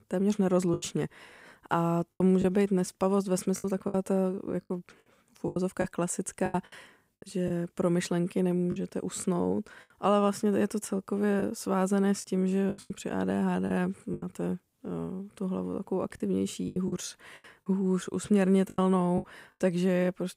téměř nerozlučně. A to může být nespavost ve smyslu taková ta jako v uvozovkách klasická, že pro myšlenky nemůžete usnout, ale vlastně je to celkově svázané s tím, že vlastně při ADHD máte tu hlavu takovou aktivnější, hůř hůř usměrnitelnou, takže je